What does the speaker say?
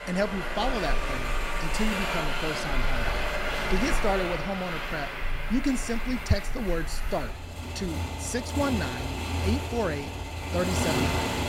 and help you follow that plan. Until you become a first time home buyer. To get started with Homeowner Prep, you can simply text the word START to 619 848 3700.